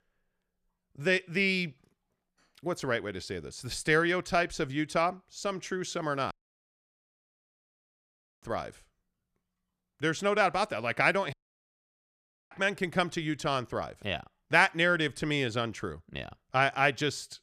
the the what's the right way to say this the stereotypes of utah some true some are not and thrive there's no doubt about that like i don't Black men can come to Utah and thrive. Yeah, that narrative to me is untrue. Yeah, I, I just